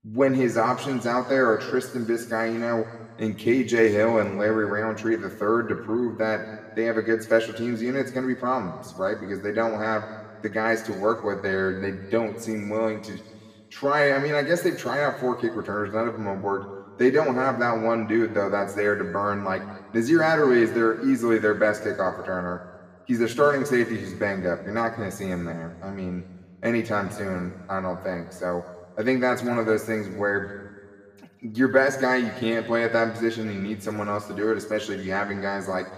when his options out there are Tristan Viscaino and KJ Hill and Larry Roundtree the third to prove that they have a good special teams unit, it's gonna be problems, right? Because they don't have the guys to work with there, and they don't seem willing to try. I mean, I guess they've tried out four kick returners. None of them have worked. They don't have that one dude though that's there to burn. Like Nazir Adderley is their easily their best kickoff returner. He's their starting safety. He's banged up. You're not going to see him there. I mean, anytime soon, I don't think so. I think that's one of those things where your best guy you can't play at that position. You need someone else to do it, especially if you're having guys like